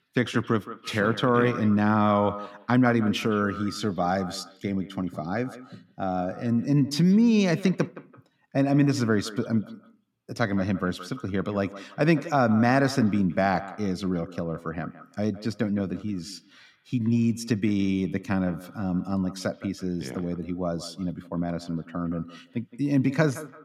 fixture proof territory yeah. and now i'm not even sure he survives game week 25 uh and and to me i think the and i mean this is a very sp- i'm talking about him very specifically here but like i think uh madison being back is a real killer for him I just don't know that he's he needs to be the kind of um, on like set pieces yeah. the way that he was you know before Madison returned and and